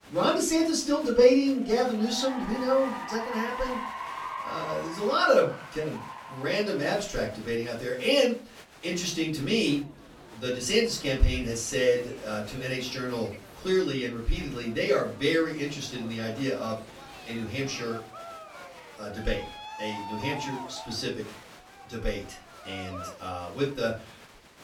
Ron DeSantis still debating Gavin Newsom? Do we know is that going to happen? Uh, there's a lot of kind of random, abstract debating out there. And interesting to me, the DeSantis campaign has said uh, to NH Journal clearly and repeatedly they are very interested in the idea of a New Hampshire uh, debate. A New Hampshire specific debate. And uh, with the uh,